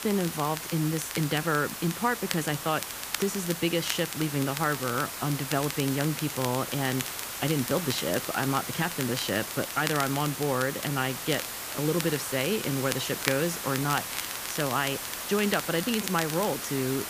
been involved in this endeavor in part because I thought this is the biggest ship leaving the harbor on developing young people. And I didn't build the ship. I'm not the captain of the ship, but either I'm on board and I get a little bit of say in where the ship goes or not. So I joined up. But I think it's my role to